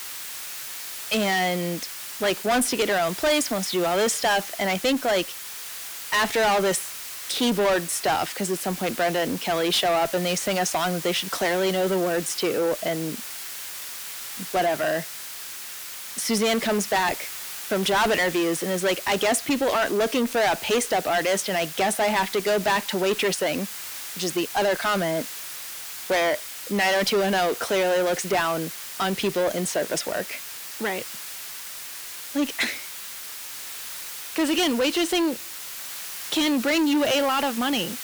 and like wants to get her own place wants to do all this stuff and i think like after all this keyboard stuff because at some point brenda and kelly show up and they sing a song that they should clearly know the words to and Whatever. Suzanne comes back from job interviews and is like, I guess people aren't looking for a paste up artist, and I guess I have to go back to waitressing, which is the other comment where 90210 clearly looks down on people in service work. Right. Like, because again, waitressing can bring you a lot of money.